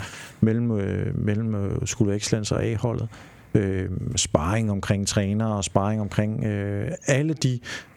mellem, mellem skolevækstlænds og A-holdet øh, sparring omkring træner og sparring omkring øh, alle de